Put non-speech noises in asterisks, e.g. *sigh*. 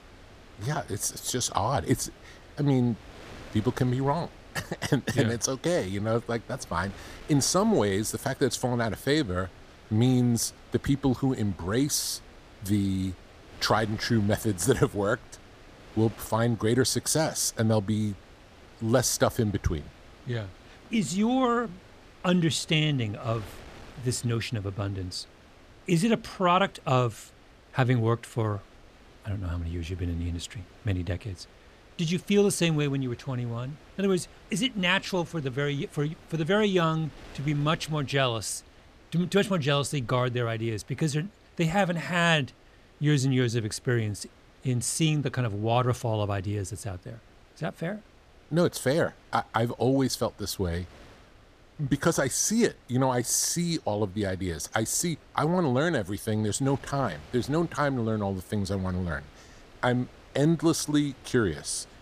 Yeah, it's it's just odd. It's, I mean, people can be wrong, *laughs* and yeah. and it's okay. You know, like that's fine. In some ways, the fact that it's fallen out of favor. Means the people who embrace the tried and true methods that have worked will find greater success, and there'll be less stuff in between. Yeah, is your understanding of this notion of abundance is it a product of having worked for I don't know how many years you've been in the industry, many decades? Did you feel the same way when you were twenty one? In other words, is it natural for the very for for the very young to be much more jealous? Do much more jealously guard their ideas because they haven't had years and years of experience in seeing the kind of waterfall of ideas that's out there. Is that fair? No, it's fair. I, I've always felt this way because I see it. You know, I see all of the ideas. I see, I want to learn everything. There's no time. There's no time to learn all the things I want to learn. I'm endlessly curious